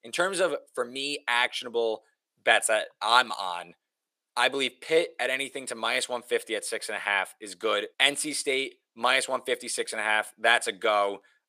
in terms of, for me, actionable bets that I'm on, I believe Pitt at anything to minus 150 at six and a half is good. NC State minus 150, six and a half. That's a go.